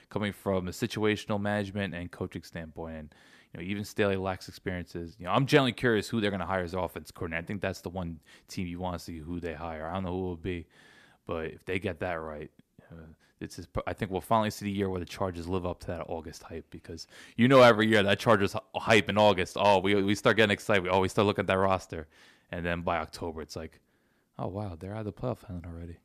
coming from a situational management and coaching standpoint. And you know, even Staley lacks experiences. You know, I'm generally curious who they're going to hire as their offense coordinator. I think that's the one team you want to see who they hire. I don't know who it will be, but if they get that right. Uh, it's. Just, I think we'll finally see the year where the charges live up to that August hype because you know every year that charges hype in August. Oh, we we start getting excited. Oh, we always start looking at that roster, and then by October it's like, oh wow, they're out of the playoff already.